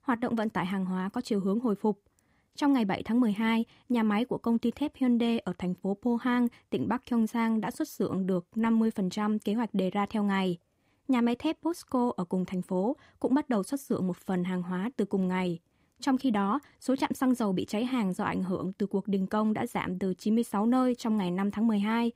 hoạt động vận tải hàng hóa có chiều hướng hồi phục. Trong ngày 7 tháng 12, nhà máy của công ty thép Hyundai ở thành phố Pohang, tỉnh Bắc Kiong Giang đã xuất xưởng được 50% kế hoạch đề ra theo ngày. Nhà máy thép Bosco ở cùng thành phố cũng bắt đầu xuất xưởng một phần hàng hóa từ cùng ngày. Trong khi đó, số trạm xăng dầu bị cháy hàng do ảnh hưởng từ cuộc đình công đã giảm từ 96 nơi trong ngày 5 tháng 12